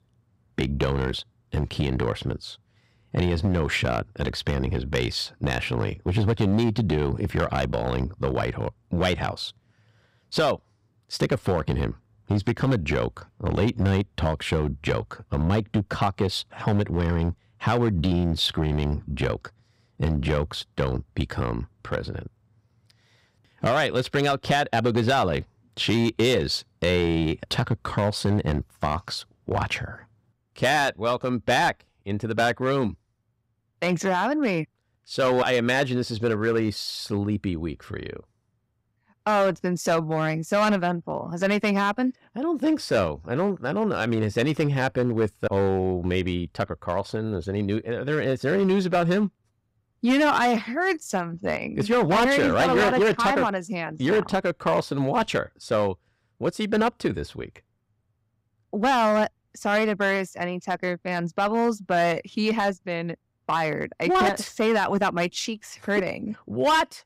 Big donors and key endorsements. And he has no shot at expanding his base nationally, which is what you need to do if you're eyeballing the White, Ho- White House. So stick a fork in him. He's become a joke, a late night talk show joke, a Mike Dukakis helmet wearing, Howard Dean screaming joke. And jokes don't become president. All right, let's bring out Kat Abu She is a Tucker Carlson and Fox watcher. Kat, welcome back into the back room. Thanks for having me. So I imagine this has been a really sleepy week for you. Oh, it's been so boring, so uneventful. Has anything happened? I don't think so. I don't. I don't know. I mean, has anything happened with uh, oh, maybe Tucker Carlson? Is there any new? Are there? Is there any news about him? You know, I heard something. Because you're a watcher, right? You're a Tucker on his hands You're now. a Tucker Carlson watcher. So, what's he been up to this week? Well. Sorry to burst any Tucker fans' bubbles, but he has been fired. I what? can't say that without my cheeks hurting. What?